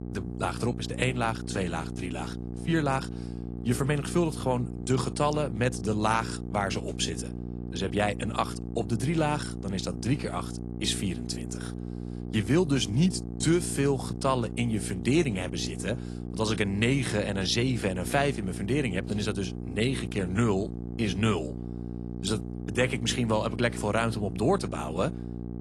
De laag erop is de één laag, twee laag, drie laag, vier laag. Je vermenigvuldigt gewoon de getallen met de laag waar ze op zitten. Dus heb jij een 8 op de drie laag, dan is dat drie keer 8. Is 24. Je wil dus niet te veel getallen in je fundering hebben zitten. Want als ik een 9 en een 7 en een 5 in mijn fundering heb, dan is dat dus 9 keer 0 is 0. Dus dat bedek ik misschien wel, heb ik lekker veel ruimte om op door te bouwen.